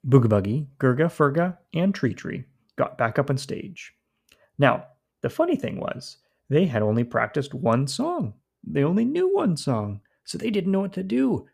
Booga Buggy, Gurga, ferga and Tree Tree got back up on stage. Now, the funny thing was, they had only practiced one song. They only knew one song, so they didn't know what to do.